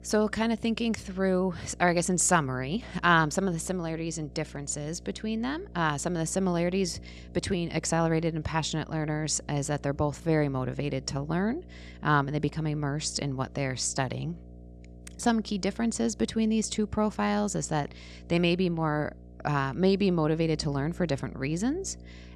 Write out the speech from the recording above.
so, kind of thinking through, or I guess in summary, um, some of the similarities and differences between them. Uh, some of the similarities between accelerated and passionate learners is that they're both very motivated to learn um, and they become immersed in what they're studying. Some key differences between these two profiles is that they may be more. Uh, may be motivated to learn for different reasons,